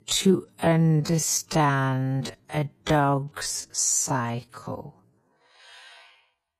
to understand a dog's cycle.